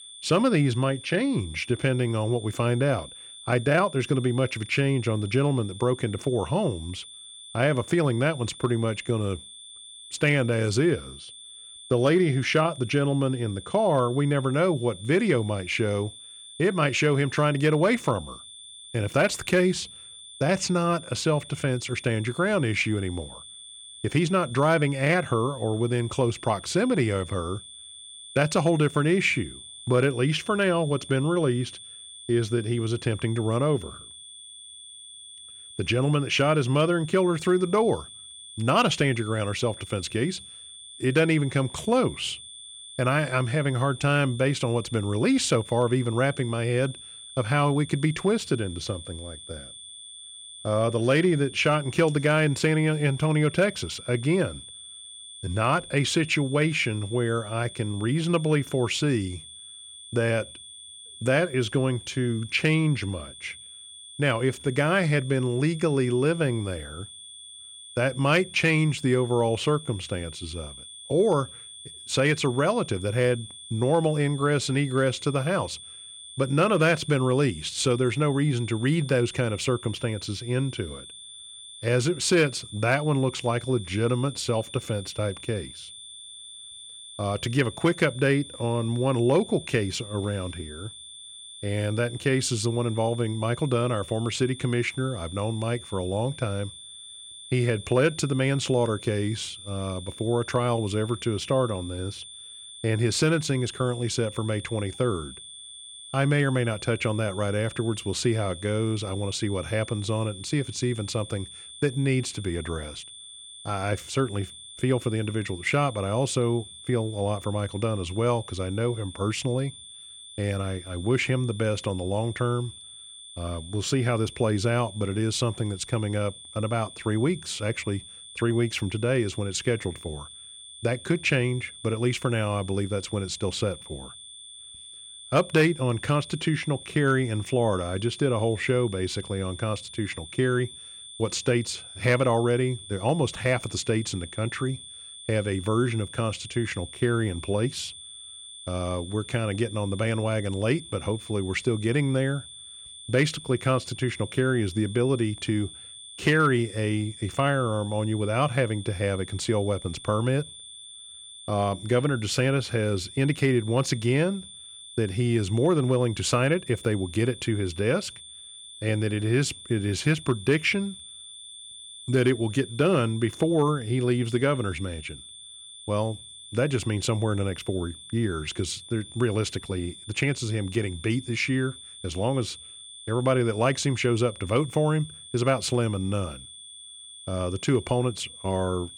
Some of these might change depending on what we find out. I doubt there's going to be much of a change on the gentleman that broke into four homes. I have a feeling that one's pretty much going to stand as is. The lady who shot the gentleman in the car, we never know what video might show. It might show him trying to get away from her. And if that's the case, that's not a self defense or stand your ground issue anymore. If he's not driving at her or within close proximity of her, that's a whole different issue. But at least for now, what's been released is that he was attempting to run over her. The gentleman that shot his mother and killed her through the door, not a stand your ground or self defense case. It doesn't even come close. And I, I'm having a hard time, based on what's been released so far, of even wrapping my head of how we could be twisted into something like that. Uh, the lady that shot and killed the guy in San Antonio, Texas. Again, not a situation where I can reasonably foresee that that is going to change much. Now, if the guy had been legally living there, that might change the overall circumstances of it. Or say it's a relative that had normal ingress and egress to the house but none of that's been released so there's no reason to read those kind of circumstances into it as it sits that one looks like a legitimate self-defense type case uh, to give a quick update on one local case around here and that case is the one involving michael dunn our former city commissioner i've known mike for a long time he had pled to the manslaughter case uh, before a trial was ever to a start on this and his sentencing is currently set for may 23rd I may or may not touch on that right afterwards. We'll see how it goes. I want to see what happens on it and see if it's even something that needs to be addressed. I certainly feel for the individual that shot, but I also feel a lot for Michael Dunn as well because I know him personally and I, I wish him the best on the long term. Uh, we'll see how this plays out, but it is something that's coming up in about three weeks. Actually, three weeks from today is when it's scheduled for. That could change, but at least for now, I believe that's when it's still set for. Update on constitutional carry in Florida. I just did a whole show basically on constitutional carry. What states have it already? They're almost half of the states in the country have a version of constitutional carry in place. Uh, we're kind of getting on the bandwagon late, but hopefully we're still getting there. Basically, constitutional carry is the ability to carry a, a firearm on you without having to have a concealed weapons permit. Uh, Governor DeSantis has indicated once again. That he is more than willing to sign it if they will get it to his desk, and that it is it is his prediction that it will get done before he leaves the governor's mansion. Well, that just means somewhere in the next four years, because realistically, the chances of him getting beat this year, as long as everybody that likes him shows up to vote for him, is about slim and none. Uh, the two opponents are